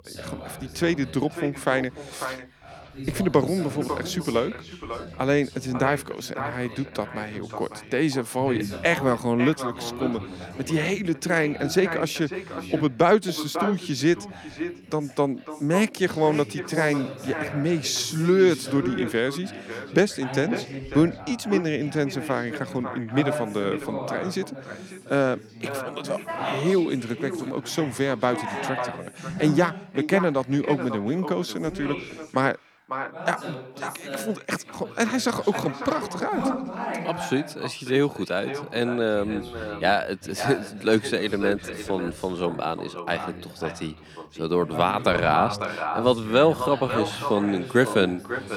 gewoon even die tweede drop vond ik fijner. Ik vind de Baron bijvoorbeeld echt superleuk. Alleen het is een divecoaster en hij doet dat maar heel kort. Deze val je echt wel gewoon luttelijk seconden met die hele trein. En zeker als je op het buitenste stoeltje zit, dan, dan merk je gewoon dat die trein je echt meesleurt door die inversies. Best intens. Voor een iets minder intense ervaring. Ga gewoon in het midden van de, van de trein zitten. Uh, ik vond het wel heel indrukwekkend om ook zo ver buiten die track te hangen. En ja, we kennen dat nu ook met een wingcoaster natuurlijk. Maar. Ja, ik, ik vond het echt gewoon. En hij zag er ook gewoon prachtig uit. Absoluut. Hij ziet er heel goed uit. En um, ja, het, het leukste element van, van zo'n baan is eigenlijk toch dat hij zo door het water raast. En wat wel grappig is van Griffin,